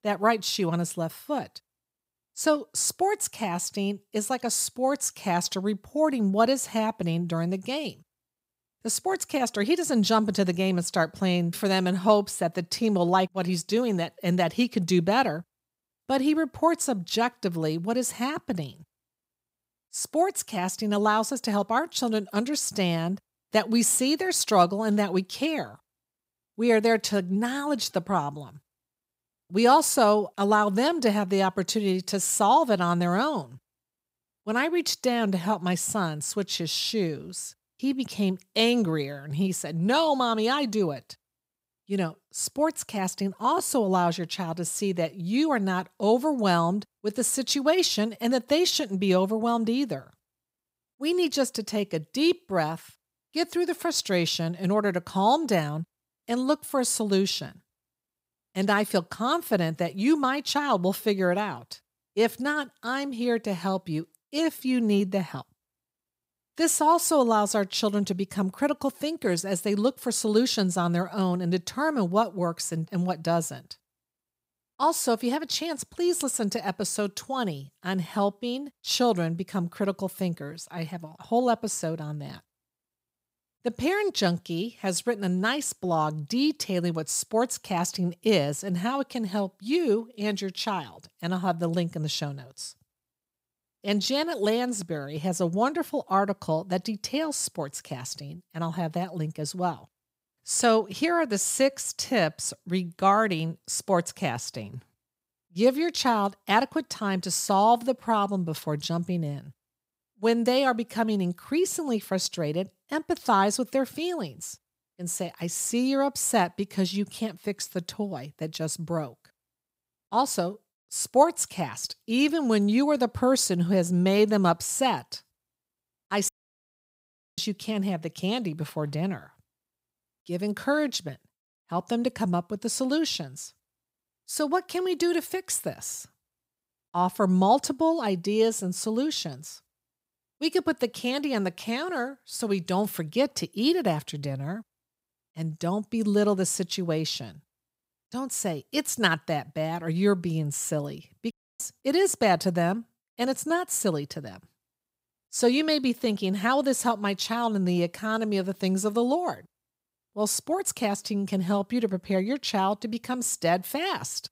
that right shoe on his left foot. So sports casting is like a sports caster reporting what is happening during the game. The sportscaster, he doesn't jump into the game and start playing for them in hopes that the team will like what he's doing that, and that he could do better, but he reports objectively what is happening. Sportscasting allows us to help our children understand that we see their struggle and that we care. We are there to acknowledge the problem. We also allow them to have the opportunity to solve it on their own. When I reached down to help my son switch his shoes, he became angrier and he said, no, mommy, I do it. You know, sports casting also allows your child to see that you are not overwhelmed with the situation and that they shouldn't be overwhelmed either. We need just to take a deep breath, get through the frustration in order to calm down and look for a solution. And I feel confident that you, my child, will figure it out. If not, I'm here to help you if you need the help. This also allows our children to become critical thinkers as they look for solutions on their own and determine what works and, and what doesn't. Also, if you have a chance, please listen to episode 20 on helping children become critical thinkers. I have a whole episode on that. The Parent Junkie has written a nice blog detailing what sports casting is and how it can help you and your child. And I'll have the link in the show notes. And Janet Lansbury has a wonderful article that details sports casting, and I'll have that link as well. So, here are the six tips regarding sports casting. Give your child adequate time to solve the problem before jumping in. When they are becoming increasingly frustrated, empathize with their feelings and say, I see you're upset because you can't fix the toy that just broke. Also, Sportscast, even when you are the person who has made them upset. I because you can't have the candy before dinner. Give encouragement. Help them to come up with the solutions. So, what can we do to fix this? Offer multiple ideas and solutions. We could put the candy on the counter so we don't forget to eat it after dinner. And don't belittle the situation. Don't say it's not that bad or you're being silly because it is bad to them and it's not silly to them. So you may be thinking, How will this help my child in the economy of the things of the Lord? Well, sports casting can help you to prepare your child to become steadfast.